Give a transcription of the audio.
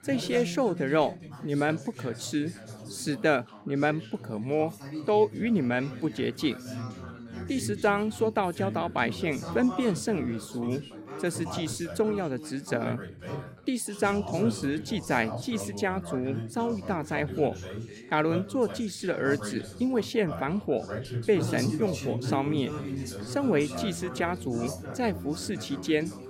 这些瘦的肉你们不可吃，死的你们不可摸，都与你们不洁净。第十章说到教导百姓分辨圣与俗，这是祭司重要的职责。第四章同时记载，祭司家族遭遇大灾祸。亚伦做祭司的儿子，因为献防火被神用火烧灭。身为祭司家族，在服侍期间